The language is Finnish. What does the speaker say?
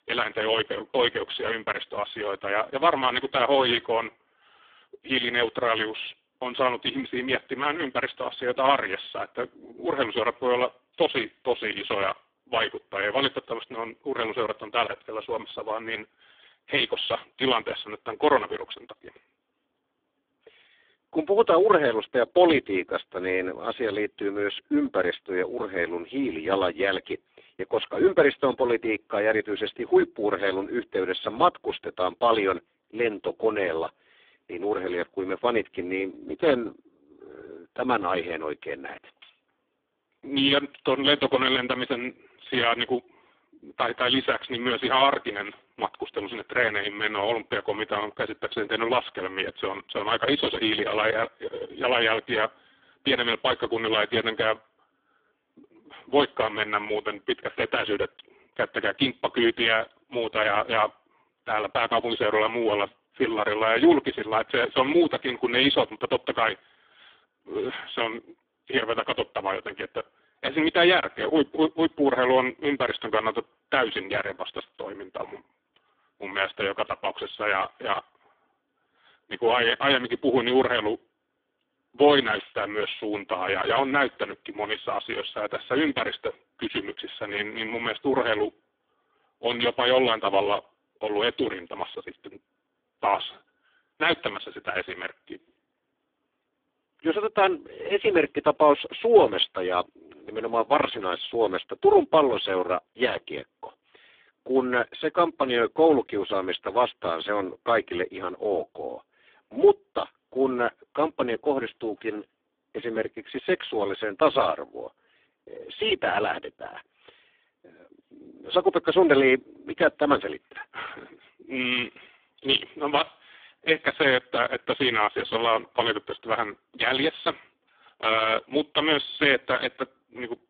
eläinten oikeuksia, ympäristöasioita. Ja, ja varmaan niin tämä HJK on hiilineutraalius, on saanut ihmisiä miettimään ympäristöasioita arjessa, että urheiluseurat voi olla tosi, tosi isoja vaikuttajia. Valitettavasti ne on, urheiluseurat on tällä hetkellä Suomessa vaan niin heikossa tilanteessa nyt tämän koronaviruksen takia. Kun puhutaan urheilusta ja politiikasta, niin asia liittyy myös ympäristö- ja urheilun hiilijalanjälki. Ja koska ympäristö politiikkaa ja erityisesti huippuurheilun yhteydessä matkustetaan paljon lentokoneella – niin urheilijat kuin me fanitkin, niin miten tämän aiheen oikein näet? Niin ja tuon lentokoneen lentämisen sijaan niinku, tai, tai lisäksi niin myös ihan arkinen matkustelu sinne treeneihin mennä Olympiakomita on käsittääkseni tehnyt laskelmia, että se, se on, aika iso se hiilijalanjälki ja pienemmillä paikkakunnilla ei tietenkään voikaan mennä muuten pitkät etäisyydet. Käyttäkää kimppakyytiä muuta ja, ja Täällä pääkaupungiseudulla, muualla fillarilla ja julkisilla. Että se, se on muutakin kuin ne isot, mutta totta kai se on hirveätä katottavaa jotenkin. Että ei se mitään järkeä. Huippuurheilu on ympäristön kannalta täysin järjenvastaista toimintaa, mun, mun mielestä joka tapauksessa. Ja, ja niin kuin aie, aiemminkin puhuin, niin urheilu voi näyttää myös suuntaa ja, ja on näyttänytkin monissa asioissa ja tässä ympäristökysymyksissä, niin, niin mun mielestä urheilu on jopa jollain tavalla ollut eturintamassa sitten taas näyttämässä sitä esimerkkiä. Jos otetaan esimerkkitapaus Suomesta ja nimenomaan Varsinais-Suomesta, Turun palloseura jääkiekko. Kun se kampanjoi koulukiusaamista vastaan, se on kaikille ihan ok. Mutta kun kampanja kohdistuukin esimerkiksi seksuaaliseen tasa-arvoon, siitä lähdetään saku Sundeli, mikä tämän selittää? niin, no va, ehkä se, että, että siinä asiassa ollaan valitettavasti vähän jäljessä, Ö, mutta myös se, että, että niin